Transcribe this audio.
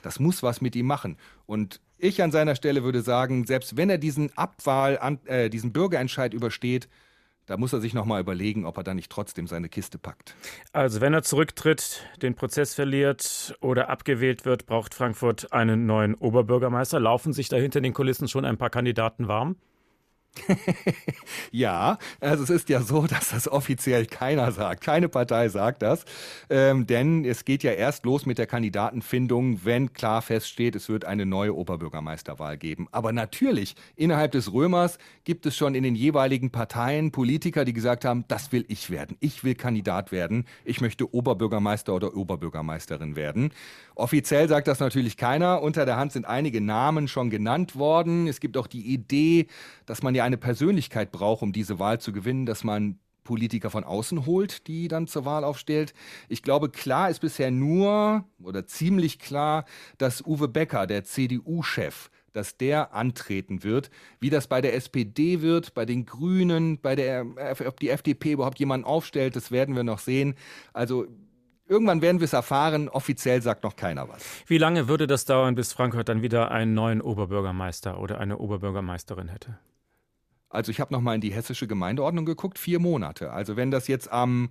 Das muss was mit ihm machen. Und ich an seiner Stelle würde sagen, selbst wenn er diesen Abwahl, diesen Bürgerentscheid übersteht, da muss er sich noch mal überlegen, ob er da nicht trotzdem seine Kiste packt. Also wenn er zurücktritt, den Prozess verliert oder abgewählt wird, braucht Frankfurt einen neuen Oberbürgermeister. Laufen sich da hinter den Kulissen schon ein paar Kandidaten warm? ja, also es ist ja so, dass das offiziell keiner sagt. Keine Partei sagt das. Ähm, denn es geht ja erst los mit der Kandidatenfindung, wenn klar feststeht, es wird eine neue Oberbürgermeisterwahl geben. Aber natürlich, innerhalb des Römers gibt es schon in den jeweiligen Parteien Politiker, die gesagt haben, das will ich werden. Ich will Kandidat werden. Ich möchte Oberbürgermeister oder Oberbürgermeisterin werden. Offiziell sagt das natürlich keiner. Unter der Hand sind einige Namen schon genannt worden. Es gibt auch die Idee, dass man ja eine Persönlichkeit braucht, um diese Wahl zu gewinnen, dass man Politiker von außen holt, die dann zur Wahl aufstellt. Ich glaube, klar ist bisher nur, oder ziemlich klar, dass Uwe Becker, der CDU-Chef, dass der antreten wird. Wie das bei der SPD wird, bei den Grünen, bei der, ob die FDP überhaupt jemanden aufstellt, das werden wir noch sehen. Also, Irgendwann werden wir es erfahren, offiziell sagt noch keiner was. Wie lange würde das dauern, bis Frankfurt dann wieder einen neuen Oberbürgermeister oder eine Oberbürgermeisterin hätte? Also, ich habe noch mal in die Hessische Gemeindeordnung geguckt, vier Monate. Also, wenn das jetzt am äh,